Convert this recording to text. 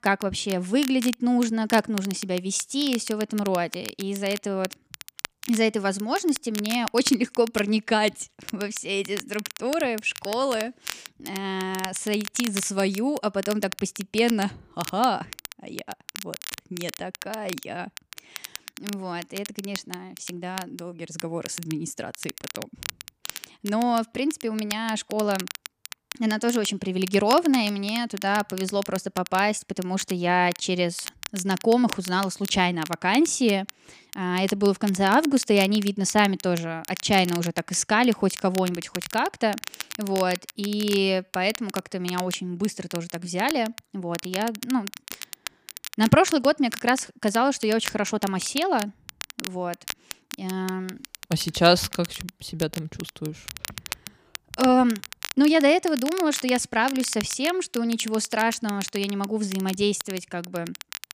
как вообще выглядеть нужно, как нужно себя вести, и все в этом роде. И из-за этой, вот, из-за этой возможности мне очень легко проникать во все эти структуры, в школы, сойти за свою, а потом так постепенно Ага, а я вот не такая. Вот, и это, конечно, всегда долгие разговоры с администрацией потом. Но, в принципе, у меня школа. Она тоже очень привилегированная, и мне туда повезло просто попасть, потому что я через знакомых узнала случайно о вакансии. Это было в конце августа, и они, видно, сами тоже отчаянно уже так искали хоть кого-нибудь, хоть как-то, вот. И поэтому как-то меня очень быстро тоже так взяли, вот. И я, ну, на прошлый год мне как раз казалось, что я очень хорошо там осела, вот. А сейчас как себя там чувствуешь? Эм... Но я до этого думала, что я справлюсь со всем, что ничего страшного, что я не могу взаимодействовать как бы